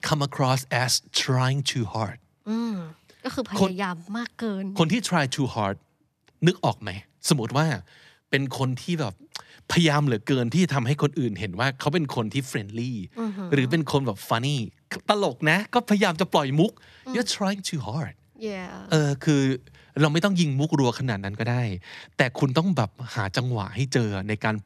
come across as trying too hard ก็คือพยายามมากเกินคนที่ try too hard นึกออกไหมสมมติว่าเป็นคนที่แบบพยายามเหลือเกินที่จะทำให้คนอื่นเห็นว่าเขาเป็นคนที่ friendly ห,หรือเป็นคนแบบ funny ตลกนะก็พยายามจะปล่อยมุก you're trying too hard <Yeah. S 1> ออคือเราไม่ต้องยิงมุกรัวขนาดนั้นก็ได้แต่คุณต้องแบบหาจังหวะให้เจอในการ